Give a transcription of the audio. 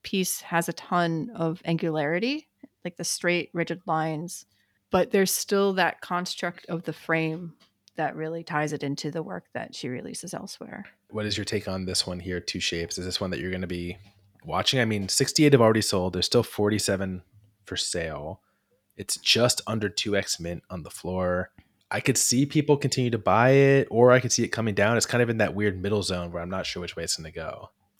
piece has a ton of angularity, like the straight, rigid lines, but there's still that construct of the frame that really ties it into the work that she releases elsewhere. What is your take on this one here, two shapes? Is this one that you're going to be watching? I mean, 68 have already sold. There's still 47 for sale. It's just under 2x mint on the floor. I could see people continue to buy it or I could see it coming down. It's kind of in that weird middle zone where I'm not sure which way it's going to go.